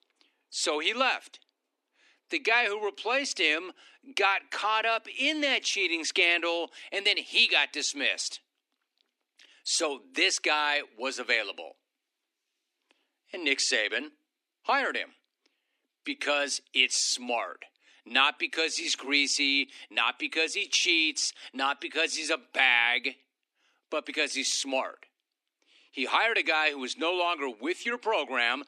So he left. The guy who replaced him got caught up in that cheating scandal and then he got dismissed. So this guy was available. And Nick Saban hired him because it's smart. Not because he's greasy, not because he cheats, not because he's a bag, but because he's smart. He hired a guy who was no longer with your program,